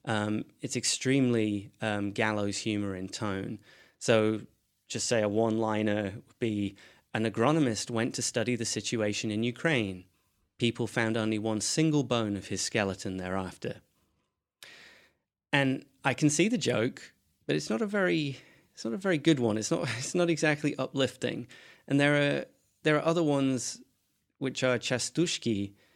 Um, it's extremely um, gallows humour in tone. So, just say a one-liner would be: An agronomist went to study the situation in Ukraine. People found only one single bone of his skeleton thereafter. And I can see the joke, but it's not a very, it's not a very good one. It's not, it's not exactly uplifting. And there are, there are other ones. Which are chastushki,